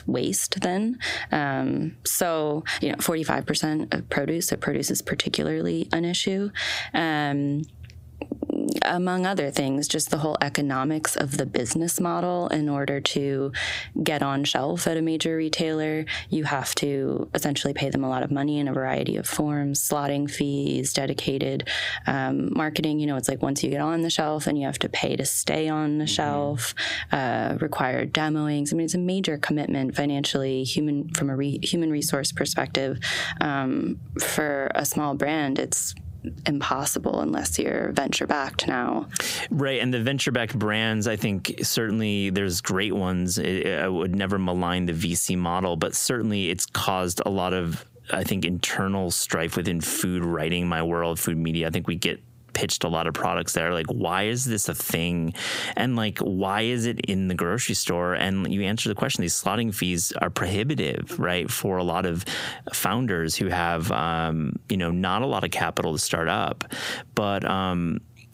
waste, then. Um, so, you know, 45% of produce, so produce is particularly an issue. Um, among other things just the whole economics of the business model in order to get on shelf at a major retailer you have to essentially pay them a lot of money in a variety of forms slotting fees dedicated um, marketing you know it's like once you get on the shelf and you have to pay to stay on the mm-hmm. shelf uh, required demoings i mean it's a major commitment financially human from a re- human resource perspective um, for a small brand it's Impossible unless you're venture backed now. Right. And the venture backed brands, I think certainly there's great ones. I would never malign the VC model, but certainly it's caused a lot of, I think, internal strife within food writing, my world, food media. I think we get pitched a lot of products that are like, why is this a thing? And like, why is it in the grocery store? And you answer the question, these slotting fees are prohibitive, right? For a lot of founders who have um, you know, not a lot of capital to start up. But um